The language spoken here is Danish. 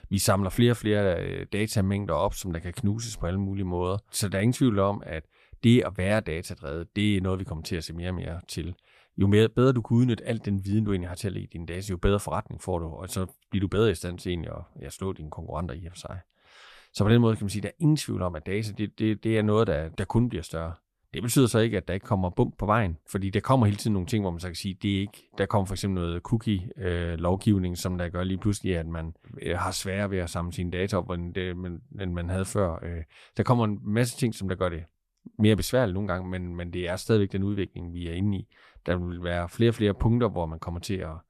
vi samler flere og flere datamængder op, som der kan knuses på alle mulige måder. Så der er ingen tvivl om, at det at være datadrevet, det er noget, vi kommer til at se mere og mere til. Jo bedre du kan udnytte alt den viden, du egentlig har til at i data, jo bedre forretning får du, og så bliver du bedre i stand til at slå dine konkurrenter i og for sig. Så på den måde kan man sige, at der er ingen tvivl om, at data det, det, det er noget, der, der, kun bliver større. Det betyder så ikke, at der ikke kommer bump på vejen, fordi der kommer hele tiden nogle ting, hvor man så kan sige, at det er ikke. Der kommer for noget cookie-lovgivning, som der gør lige pludselig, at man har sværere ved at samle sine data op, end, det, men, end man havde før. Der kommer en masse ting, som der gør det mere besværligt nogle gange, men, men det er stadigvæk den udvikling, vi er inde i. Der vil være flere og flere punkter, hvor man kommer til at